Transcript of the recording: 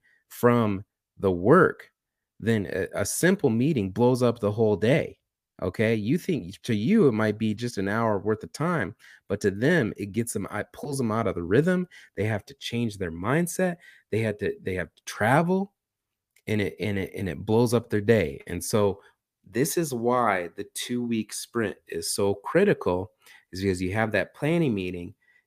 from the work then a, a simple meeting blows up the whole day okay you think to you it might be just an hour worth of time but to them it gets them it pulls them out of the rhythm they have to change their mindset they have to they have to travel and it and it and it blows up their day and so this is why the 2 week sprint is so critical is because you have that planning meeting